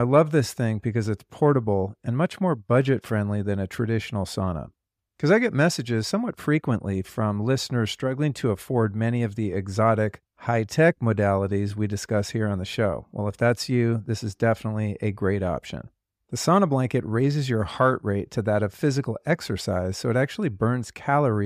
I love this thing because it's portable and much more budget friendly than a traditional sauna. Because I get messages somewhat frequently from listeners struggling to afford many of the exotic, High tech modalities we discuss here on the show. Well, if that's you, this is definitely a great option. The sauna blanket raises your heart rate to that of physical exercise, so it actually burns